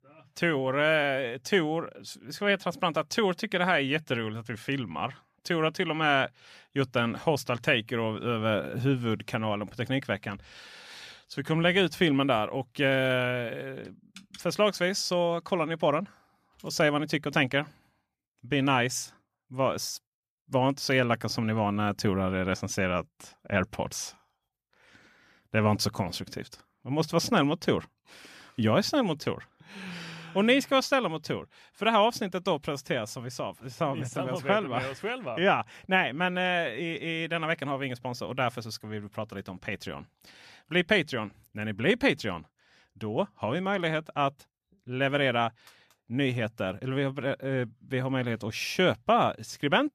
Tor, eh, Tor, vi ska vara helt transparenta. Tor tycker det här är jätteroligt att vi filmar. Tor har till och med gjort en hostile taker över huvudkanalen på Teknikveckan. Så vi kommer lägga ut filmen där och eh, förslagsvis så kollar ni på den. Och säg vad ni tycker och tänker. Be nice. Var, var inte så elaka som ni var när Tor hade recenserat airpods. Det var inte så konstruktivt. Man måste vara snäll mot Tor. Jag är snäll mot Thor. Och ni ska vara snälla mot Thor. För det här avsnittet då presenteras som vi sa. Vi samarbetar med, med oss själva. ja, nej, men eh, i, i denna veckan har vi ingen sponsor och därför så ska vi prata lite om Patreon. Bli Patreon. När ni blir Patreon då har vi möjlighet att leverera nyheter. Eller vi, har, eh, vi har möjlighet att köpa